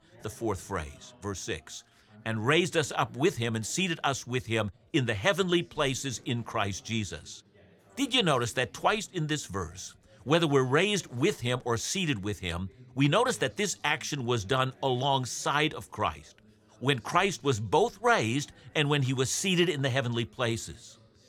the fourth phrase, verse 6 and raised us up with him and seated us with him in the heavenly places in Christ Jesus. Did you notice that twice in this verse, whether we're raised with him or seated with him, we notice that this action was done alongside of Christ when Christ was both raised and when he was seated in the heavenly places?